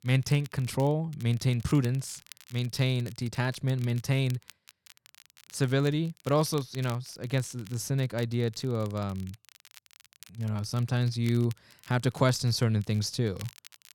maintain control maintain prudence maintain detachment maintain civility but also you know i guess the cynic idea too of um you know sometimes you have to question certain things too